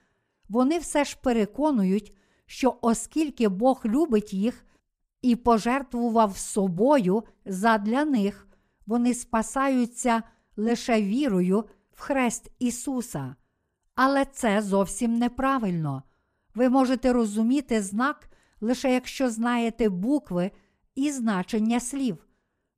вони все ж переконують, що оскільки Бог любить їх і пожертвував собою задля них. Вони спасаються лише вірою в Хрест Ісуса, але це зовсім неправильно. Ви можете розуміти знак лише якщо знаєте букви і значення слів.